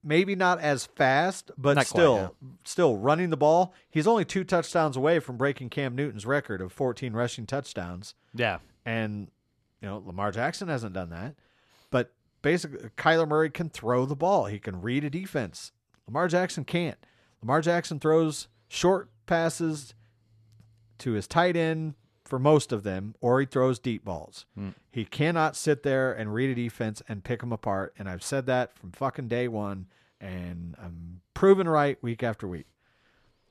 maybe not as fast, but not still, quite, yeah. still running the ball. He's only two touchdowns away from breaking Cam Newton's record of 14 rushing touchdowns. Yeah, and you know Lamar Jackson hasn't done that, but basically Kyler Murray can throw the ball. He can read a defense. Lamar Jackson can't. Lamar Jackson throws short passes to his tight end for most of them, or he throws deep balls. Mm. he cannot sit there and read a defense and pick them apart. and i've said that from fucking day one, and i'm proven right week after week.